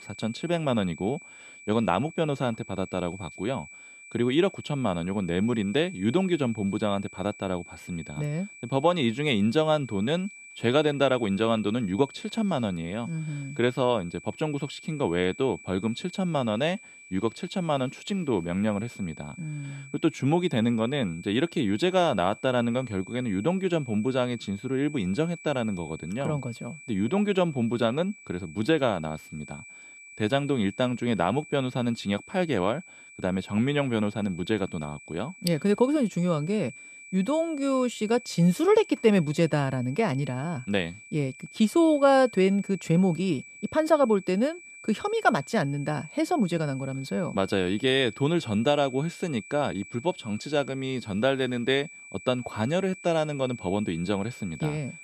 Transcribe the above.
4,700만 원이고 이건 남욱 변호사한테 받았다라고 봤고요. 그리고 1억 9천만 원, 이건 내물인데, 유동규 전 본부장한테 받았다라고 봤습니다. 네. 법원이 이중에 인정한 돈은, 죄가 된다라고 인정한 돈은 6억 7천만 원이에요. 음흠. 그래서 이제 법정 구속시킨 거 외에도 벌금 7천만 원에 6억 7천만 원 추징도 명령을 했습니다. 음. 그리고 또 주목이 되는 거는, 이제 이렇게 유죄가 나왔다라는 건 결국에는 유동규 전 본부장의 진술을 일부 인정했다라는 거거든요. 그런 거죠. 근데 유동규 전 본부장은 그래서 무죄가 나왔습니다. 대장동 일당 중에 남욱 변호사는 징역 8개월, 그 다음에 정민영 변호사는 무죄가 또나왔고요 예, 근데 거기서 이제 중요한 게 유동규 씨가 진술을 했기 때문에 무죄다라는 게 아니라, 네. 예, 그 기소가 된그 죄목이 이 판사가 볼 때는 그 혐의가 맞지 않는다 해서 무죄가 난 거라면서요. 맞아요. 이게 돈을 전달하고 했으니까 이 불법 정치 자금이 전달되는데 어떤 관여를 했다라는 거는 법원도 인정을 했습니다. 예.